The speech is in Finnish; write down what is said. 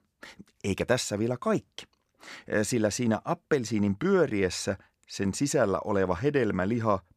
Eikä tässä vielä kaikki, sillä siinä appelsiinin pyöriessä sen sisällä oleva hedelmäliha